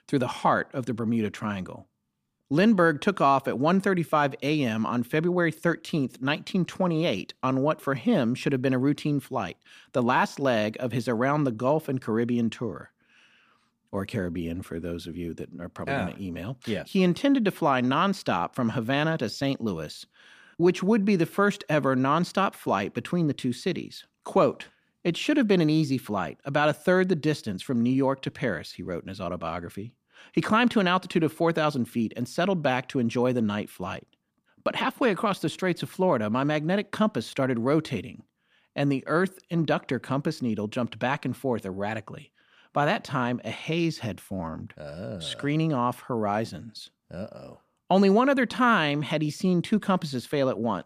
through the heart of the bermuda triangle lindbergh took off at 1:35 a.m. on february 13, 1928, on what for him should have been a routine flight, the last leg of his around the gulf and caribbean tour. or caribbean for those of you that are probably yeah. gonna email. Yeah. he intended to fly nonstop from havana to st. louis. Which would be the first ever nonstop flight between the two cities. Quote, It should have been an easy flight, about a third the distance from New York to Paris, he wrote in his autobiography. He climbed to an altitude of 4,000 feet and settled back to enjoy the night flight. But halfway across the Straits of Florida, my magnetic compass started rotating, and the earth inductor compass needle jumped back and forth erratically. By that time, a haze had formed, uh, screening off horizons. Uh oh. Only one other time had he seen two compasses fail at